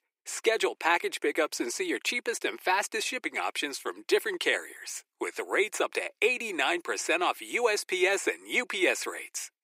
Schedule package pickups and see your cheapest and fastest shipping options from different carriers, with rates up to 89% off USPS and UPS rates.